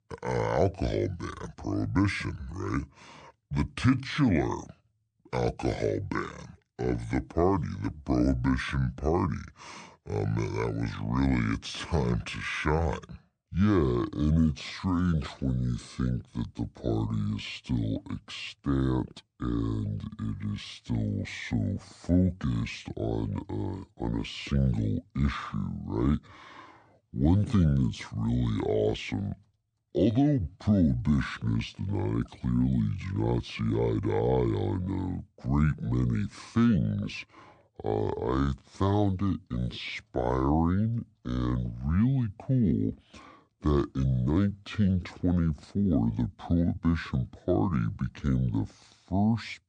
alcohol ban prohibition, right The titular. Alcohol ban of the party, the prohibition party, um, and that was really it's time to shine. Yeah, and it's strange when you think that the party is still extant and it is still so focused on a, on a single issue. Right, one thing that's really awesome. Although Prohibitionists and I clearly do not see eye to eye on a great many things, uh, I found it inspiring and really cool that in 1924, the Prohibition Party became the first